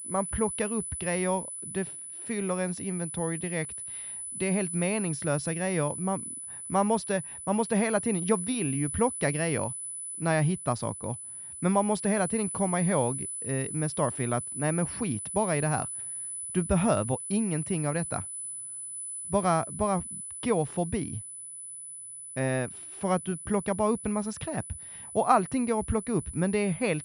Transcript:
Man plockar upp grejer, det fyller ens inventory direkt. Det är helt meningslösa grejer. Man, man, måste, man måste hela tiden... Jag vill ju plocka grejer när jag hittar saker. Men man måste hela tiden komma ihåg eh, med Starfield att nej men skit bara i det här. Du behöver ingenting av detta. Bara, bara gå förbi. Eh, för att du plockar bara upp en massa skräp. Och allting går att plocka upp men det är